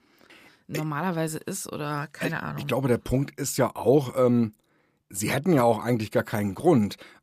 äh, normalerweise ist oder keine äh, Ahnung. Ich glaube, der Punkt ist ja auch, ähm, sie hätten ja auch eigentlich gar keinen Grund.